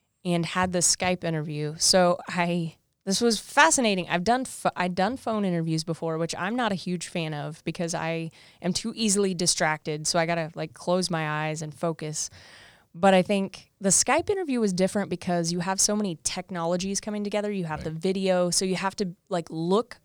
and had the Skype interview. So I—this was fascinating. I've done—I've f- done phone interviews before, which I'm not a huge fan of because I am too easily distracted. So I gotta like close my eyes and focus but i think the skype interview is different because you have so many technologies coming together you have right. the video so you have to like look